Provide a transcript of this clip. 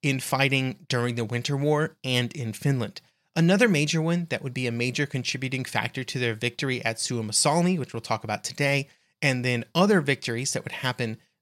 in fighting during the Winter War and in Finland. Another major one that would be a major contributing factor to their victory at Suomussalmi, which we'll talk about today, and then other victories that would happen